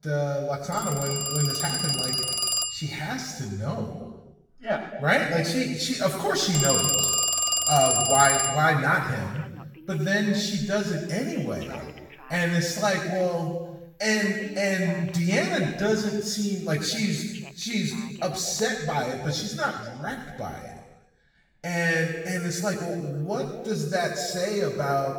uh, Luxana when when this happened. Like she has to know. Yeah. Right. Like she she of course she knows. Uh, why why not him? But then she does it anyway. Right. And it's like well and and deanna doesn't seem like she's she's upset by it but she's not wrecked by it and and it's like well what does that say about